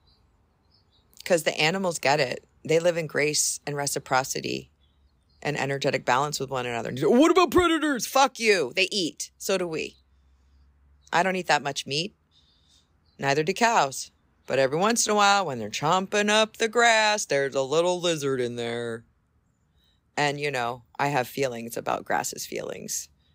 the animals get it. They live in grace and reciprocity and energetic balance with one another. What about predators? Fuck you. They eat. So do we. I don't eat that much meat. Neither do cows. But every once in a while, when they're chomping up the grass, there's a little lizard in there. And, you know, I have feelings about grasses' feelings